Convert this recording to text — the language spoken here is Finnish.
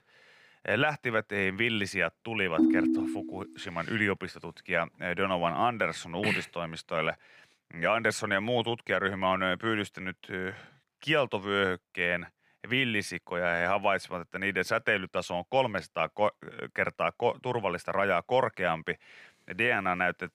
Lähtivät eihin villisiä tulivat, kertoo Fukushiman yliopistotutkija Donovan Anderson uudistoimistoille. Ja Anderson ja muut tutkijaryhmä on pyydystänyt kieltovyöhykkeen villisikoja. He havaitsevat, että niiden säteilytaso on 300 kertaa turvallista rajaa korkeampi. DNA-näytteet